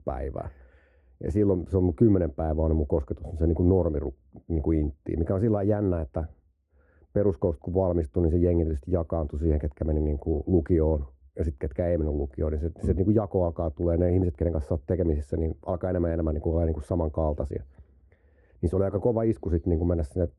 päivää. Ja silloin se on mun kymmenen päivää, on mun kosketus, on se niin normirukki, niin kuin mikä on sillä lailla jännä, että kun valmistui, niin se jengi jakaantui siihen, ketkä meni niin lukioon ja sitten ketkä ei mennyt lukioon. Niin se, mm. se niin jako alkaa tulee ja ne ihmiset, kenen kanssa olet tekemisissä, niin alkaa enemmän ja enemmän niin kuin, niin kuin, niin kuin samankaltaisia. Niin se oli aika kova isku sitten niin kuin mennä sinne